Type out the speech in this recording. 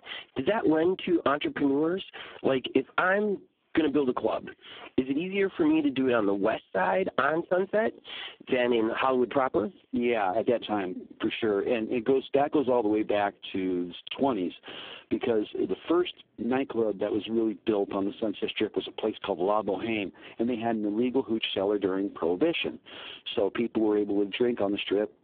did that lend to entrepreneurs like if i'm going to build a club is it easier for me to do it on the West Side on Sunset than in Hollywood proper? Yeah, at that time for sure, and it goes that goes all the way back to the twenties, because the first nightclub that was really built on the Sunset Strip was a place called La Boheme, and they had an illegal hooch cellar during Prohibition, so people were able to drink on the Strip,